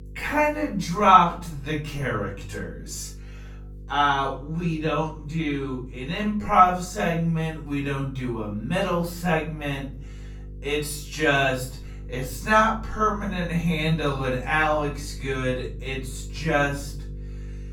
kind of dropped the characters uh, we don't do an improv segment we don't do a middle segment it's just it's not permanent handle and alex good it's just